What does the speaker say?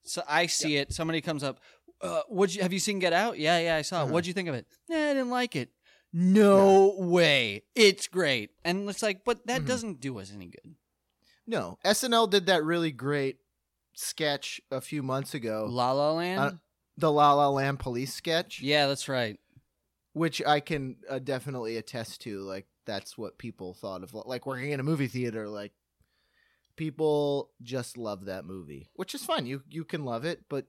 so I see yep. it. Somebody comes up. Uh, would you have you seen Get Out? Yeah, yeah, I saw uh-huh. it. What would you think of it? Yeah, I didn't like it no right. way it's great and it's like but that mm-hmm. doesn't do us any good no snl did that really great sketch a few months ago la la land on, the la la land police sketch yeah that's right which i can uh, definitely attest to like that's what people thought of like working in a movie theater like people just love that movie which is fine you, you can love it but